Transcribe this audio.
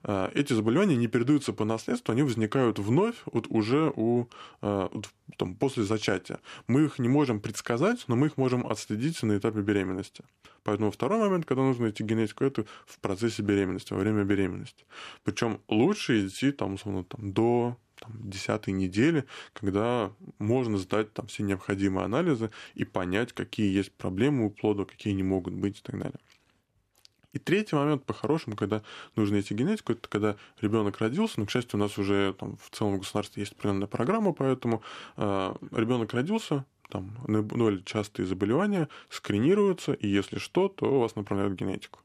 Эти заболевания не передаются по наследству, они возникают вновь вот уже у, там, после зачатия. Мы их не можем предсказать, но мы их можем отследить на этапе беременности. Поэтому второй момент, когда нужно найти генетику, это в процессе беременности, во время беременности. Причем лучше идти там, условно, там, до десятой недели, когда можно сдать там, все необходимые анализы и понять, какие есть проблемы у плода, какие не могут быть и так далее. И третий момент по-хорошему, когда нужно идти генетику, это когда ребенок родился, но, ну, к счастью, у нас уже там, в целом в государстве есть определенная программа, поэтому э, ребенок родился, там ноль ну, частые заболевания, скринируются, и если что, то вас направляют в генетику.